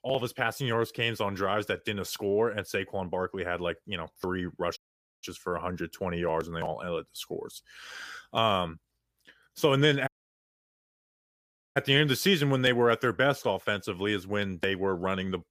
all of his passing yards came on drives that didn't score and Saquon Barkley had like, you know, three rushes for 120 yards and they all ended the scores. Um so and then at the end of the season when they were at their best offensively is when they were running the